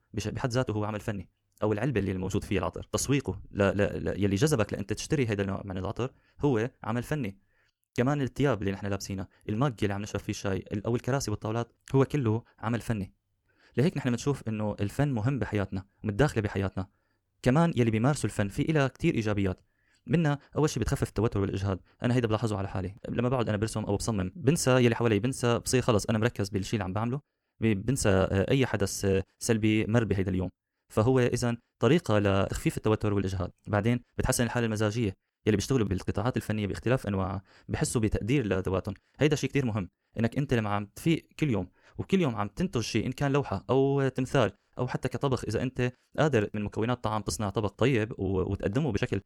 بحد ذاته هو عمل فني او العلبه اللي الموجود فيها العطر تسويقه ل لا لا لا جذبك لانت تشتري هذا النوع من العطر هو عمل فني كمان الثياب اللي نحن لابسينا الماج اللي عم نشرب فيه الشاي او الكراسي والطاولات هو كله عمل فني لهيك نحن بنشوف انه الفن مهم بحياتنا متداخلة بحياتنا. كمان يلي بيمارسوا الفن في إلها كتير ايجابيات. منها اول شي بتخفف التوتر والاجهاد. انا هيدا بلاحظه على حالي لما بقعد انا برسم او بصمم بنسى يلي حوالي بنسى بصير خلص انا مركز بالشي اللي عم بعمله بنسى اي حدث سلبي مر بهيدا اليوم. فهو اذا طريقه لتخفيف التوتر والاجهاد. بعدين بتحسن الحاله المزاجيه يلي بيشتغلوا بالقطاعات الفنيه باختلاف انواعها بحسوا بتقدير لذواتهم هيدا شيء كتير مهم انك انت لما عم تفيق كل يوم وكل يوم عم تنتج شيء ان كان لوحه او تمثال او حتى كطبخ اذا انت قادر من مكونات طعام تصنع طبق طيب وتقدمه بشكل